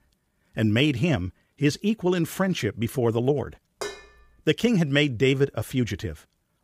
and made him his equal in friendship before the Lord. The king had made David a fugitive,